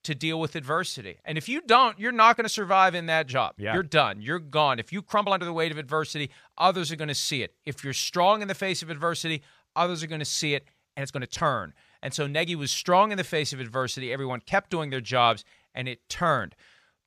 to deal with adversity and if you don't you're not going to survive in that job yeah. you're done you're gone if you crumble under the weight of adversity others are going to see it if you're strong in the face of adversity others are going to see it and it's going to turn and so negi was strong in the face of adversity everyone kept doing their jobs and it turned